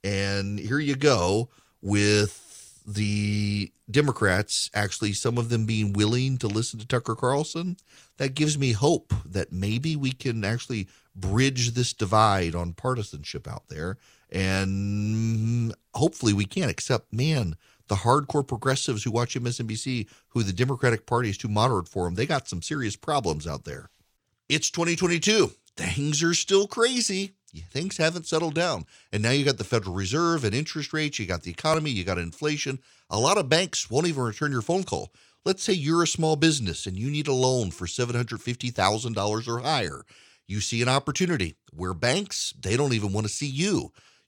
And here you go with the democrats actually some of them being willing to listen to Tucker Carlson that gives me hope that maybe we can actually bridge this divide on partisanship out there and hopefully we can accept man the hardcore progressives who watch MSNBC who the democratic party is too moderate for them they got some serious problems out there it's 2022 things are still crazy Things haven't settled down, and now you got the Federal Reserve and interest rates. You got the economy. You got inflation. A lot of banks won't even return your phone call. Let's say you're a small business and you need a loan for seven hundred fifty thousand dollars or higher. You see an opportunity where banks they don't even want to see you.